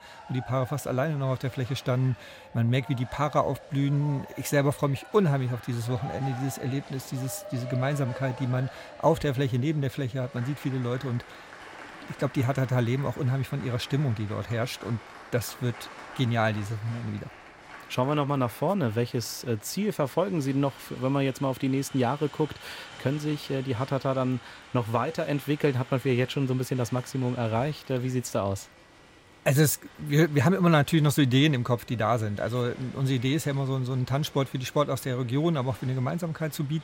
wo die Paare fast alleine noch auf der Fläche standen. Man merkt, wie die Paare aufblühen. Ich selber freue mich unheimlich auf dieses Wochenende, dieses Erlebnis, dieses, diese Gemeinsamkeit, die man... Auf der Fläche, neben der Fläche hat, man sieht viele Leute und ich glaube, die Hatata leben auch unheimlich von ihrer Stimmung, die dort herrscht. Und das wird genial, diese Wochenende wieder. Schauen wir nochmal nach vorne. Welches Ziel verfolgen sie noch, wenn man jetzt mal auf die nächsten Jahre guckt? Können sich die Hatata dann noch weiterentwickeln? Hat man für jetzt schon so ein bisschen das Maximum erreicht? Wie sieht es da aus? Also es, wir, wir haben immer natürlich noch so Ideen im Kopf, die da sind. Also unsere Idee ist ja immer so, so ein Tanzsport für die Sportler aus der Region, aber auch für eine Gemeinsamkeit zu